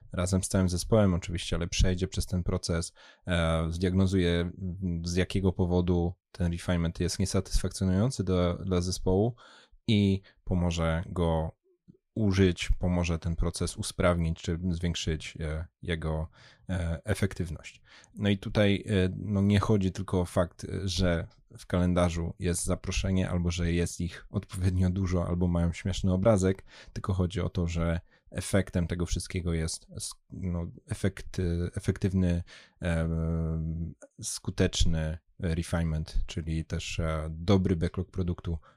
razem z całym zespołem, oczywiście, ale przejdzie przez ten proces, e, zdiagnozuje, z jakiego powodu ten refinement jest niesatysfakcjonujący do, dla zespołu. I pomoże go użyć, pomoże ten proces usprawnić, czy zwiększyć jego efektywność. No i tutaj no, nie chodzi tylko o fakt, że w kalendarzu jest zaproszenie, albo że jest ich odpowiednio dużo, albo mają śmieszny obrazek, tylko chodzi o to, że efektem tego wszystkiego jest no, efekt, efektywny, skuteczny refinement, czyli też dobry backlog produktu,